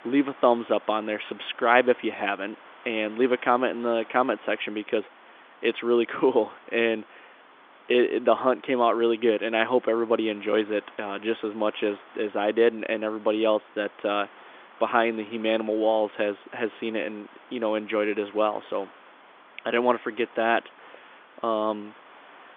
Leave a thumbs up on there. Subscribe if you haven't, and leave a comment in the comment section because it's really cool. And it, it, the hunt came out really good. And I hope everybody enjoys it uh, just as much as as I did, and, and everybody else that uh, behind the Humanimal walls has has seen it and you know enjoyed it as well. So I didn't want to forget that. Um